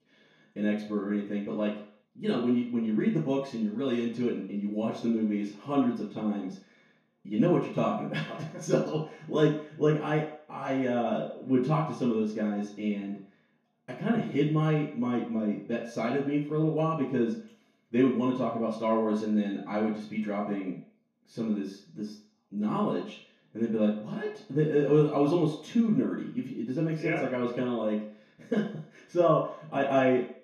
an expert or anything but like you know when you when you read the books and you're really into it and, and you watch the movies hundreds of times, you know what you're talking about. so like like I I uh, would talk to some of those guys and I kind of hid my, my my that side of me for a little while because they would want to talk about Star Wars and then I would just be dropping some of this this knowledge and they'd be like, what? I was almost too nerdy. Does that make sense? Yeah. Like I was kind of like, so I I.